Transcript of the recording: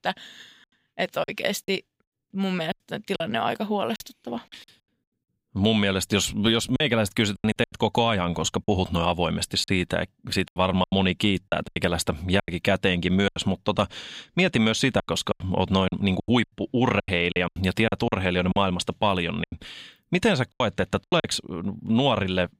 et oikeasti Mun mielestä tilanne on aika huolestuttava. Mun mielestä, jos, jos meikäläiset kysytään, niin teet koko ajan, koska puhut noin avoimesti siitä. Siitä varmaan moni kiittää teikäläistä jälkikäteenkin myös. Mutta tota, mieti myös sitä, koska oot noin niin huippu ja tiedät urheilijoiden maailmasta paljon. niin Miten sä koet, että tuleeko nuorille,